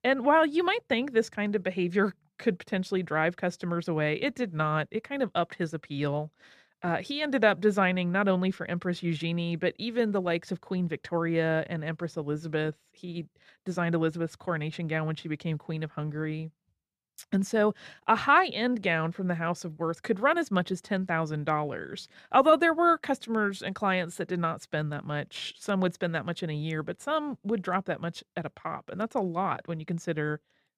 and while you might think this kind of behavior could potentially drive customers away it did not it kind of upped his appeal uh, he ended up designing not only for empress eugenie but even the likes of queen victoria and empress elizabeth he designed elizabeth's coronation gown when she became queen of hungary and so, a high end gown from the House of Worth could run as much as $10,000. Although there were customers and clients that did not spend that much. Some would spend that much in a year, but some would drop that much at a pop. And that's a lot when you consider